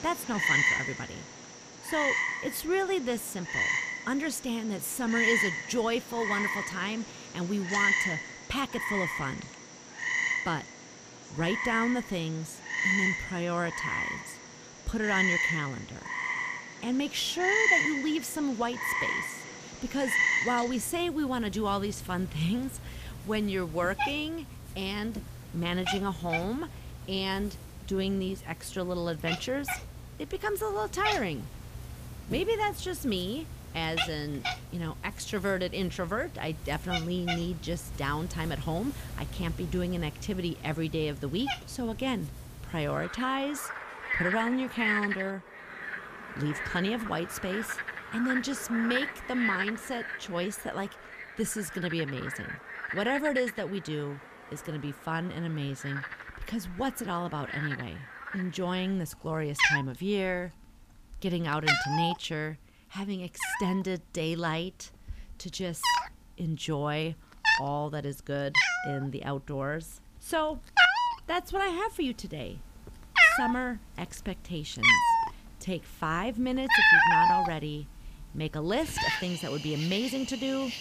that's no fun for everybody. So it's really this simple. Understand that summer is a joyful, wonderful time, and we want to pack it full of fun. But write down the things and then prioritize, put it on your calendar and make sure that you leave some white space because while we say we want to do all these fun things when you're working and managing a home and doing these extra little adventures it becomes a little tiring maybe that's just me as an you know extroverted introvert i definitely need just downtime at home i can't be doing an activity every day of the week so again prioritize put it on your calendar Leave plenty of white space and then just make the mindset choice that, like, this is going to be amazing. Whatever it is that we do is going to be fun and amazing because what's it all about anyway? Enjoying this glorious time of year, getting out into nature, having extended daylight to just enjoy all that is good in the outdoors. So that's what I have for you today Summer Expectations. Take five minutes if you've not already. Make a list of things that would be amazing to do.